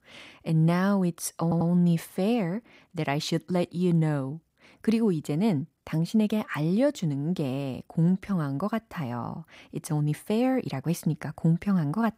And now it's only fair that I should let you know. 그리고 이제는 당신에게 알려주는 게 공평한 것 같아요. It's only fair 이라고 했으니까 공평한 것